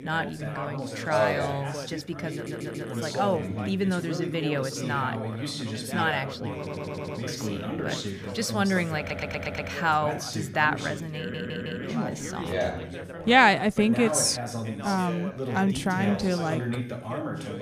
not even going to trial just because it's like, oh, even though there's a video, it's not it's not actually what we're seeing but just wondering like how does that resonate in this song yeah i think it's um i'm trying to like